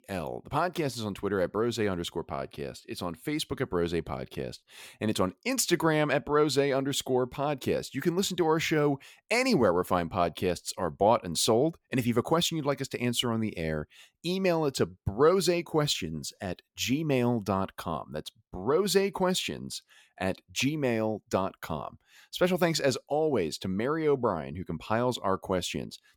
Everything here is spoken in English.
The podcast is on Twitter at brose underscore podcast. It's on Facebook at Brose Podcast. And it's on Instagram at brose underscore podcast. You can listen to our show anywhere where fine podcasts are bought and sold. And if you have a question you'd like us to answer on the air, email it to brosequestions at gmail.com. That's brosequestions at gmail.com. Special thanks as always to Mary O'Brien who compiles our questions,